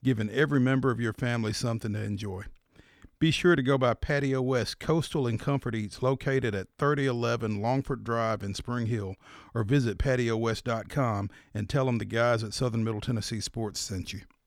giving every member of your family something to enjoy. Be sure to go by Patio West Coastal and Comfort Eats located at 3011 Longford Drive in Spring Hill or visit patiowest.com and tell them the guys at Southern Middle Tennessee Sports sent you.